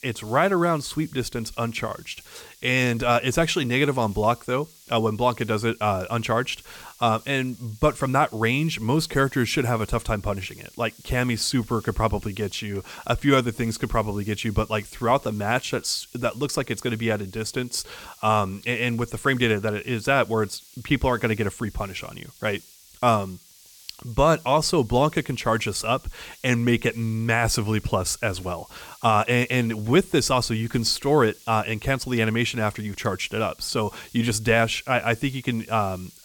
It's right around sweep distance uncharged, and uh, it's actually negative on block though uh, when Blanca does it uh uncharged. Uh, and but from that range, most characters should have a tough time punishing it. Like Cammy Super could probably get you. A few other things could probably get you. But like throughout the match, that's that looks like it's going to be at a distance, um and, and with the frame data that it is at, where it's people aren't going to get a free punish on you, right? Um, but also, Blanca can charge this up and make it massively plus as well. Uh, and, and with this, also, you can store it uh, and cancel the animation after you've charged it up. So you just dash. I, I think you can. Um,